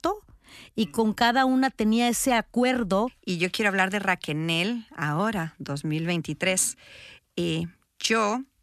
y con cada una tenía ese acuerdo. Y yo quiero hablar de Raquenel ahora, 2023 y yo